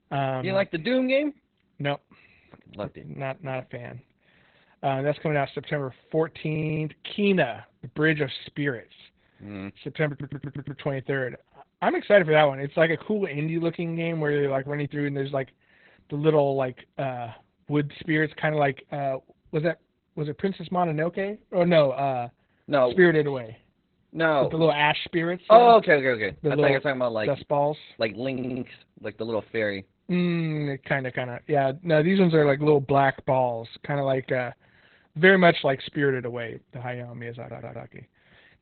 Um You didn't like the Doom game? Nope. Fucking loved it. Not not a fan. Uh, that's coming out September fourteenth, Kina, The Bridge of Spirits, mm. September twenty third. I'm excited for that one. It's like a cool indie-looking game where you are like running through and there's like the little like uh wood spirits, kind of like uh, was that was it Princess Mononoke? Oh no, uh, no, Spirited Away. No, With the little ash spirits. Oh, know? okay, okay, okay. The I thought you were talking about like dust balls, like links, like the little fairy. Mmm, kind of, kind of, yeah. No, these ones are like little black balls, kind of like. Uh, very much like Spirited Away, the Hayao Miyazaki.